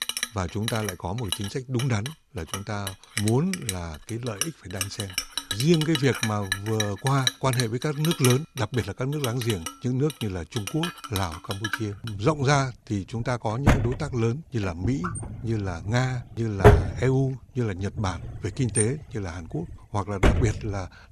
và chúng ta lại có một cái chính sách đúng đắn là chúng ta muốn là cái lợi ích phải đan sen riêng cái việc mà vừa qua quan hệ với các nước lớn đặc biệt là các nước láng giềng những nước như là trung quốc lào campuchia rộng ra thì chúng ta có những cái đối tác lớn như là mỹ như là nga như là eu như là nhật bản về kinh tế như là hàn quốc hoặc là đặc biệt là